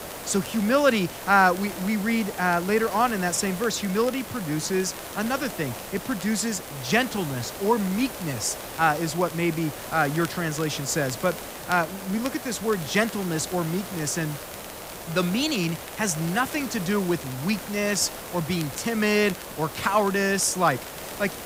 So humility. Uh, we, we read uh, later on in that same verse. Humility produces another thing. It produces gentleness or meekness, uh, is what maybe uh, your translation says. But uh, we look at this word gentleness or meekness, and the meaning has nothing to do with weakness or being timid or cowardice. Like like,